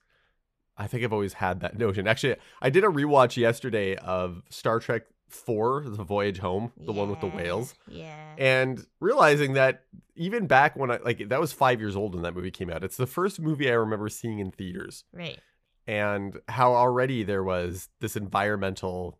I think I've always had that notion. Actually, I did a rewatch yesterday of Star Trek Four, The Voyage Home, The yes. One with the Whales. Yeah, and realizing that even back when I like that was five years old when that movie came out. It's the first movie I remember seeing in theaters, right and how already there was this environmental